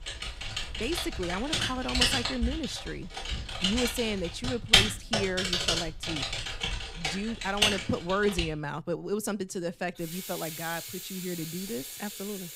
basically i want to call it almost like your ministry you were saying that you were placed here you felt like to do I don't want to put words in your mouth but it was something to the effect of you felt like God put you here to do this Absolutely.